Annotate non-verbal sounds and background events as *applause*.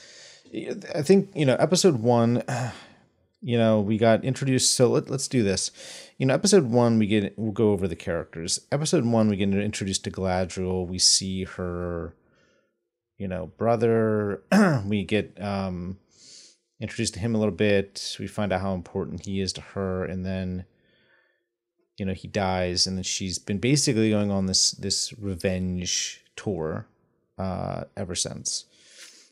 I think you know, episode one. You know, we got introduced. So let, let's do this. You know, episode one, we get we'll go over the characters. Episode one, we get introduced to Gladriel. We see her. You know, brother. *clears throat* we get um introduced to him a little bit. We find out how important he is to her, and then. You know he dies, and then she's been basically going on this this revenge tour uh, ever since.